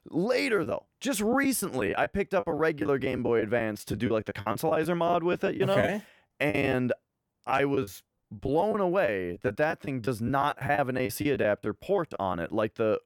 Later, though, just recently, I picked up a regular Game Boy Advance to do like the consoleizer mod with it, you know? Okay. And I was blown away that that thing does not have an AC adapter port on it like the